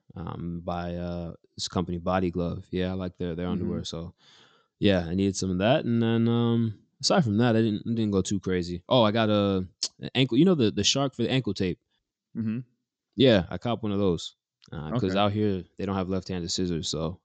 um by uh this company body glove yeah i like their their mm-hmm. underwear so yeah i needed some of that and then um aside from that i didn't, didn't go too crazy oh i got a an ankle you know the the shark for the ankle tape mm-hmm. yeah i cop one of those because uh, okay. out here they don't have left-handed scissors so